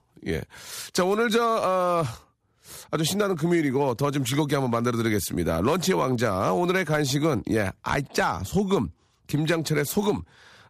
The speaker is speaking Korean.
예자 오늘 저 어... 아주 신나는 금요일이고 더좀 즐겁게 한번 만들어드리겠습니다. 런치의 왕자 오늘의 간식은 예 알짜 소금 김장철의 소금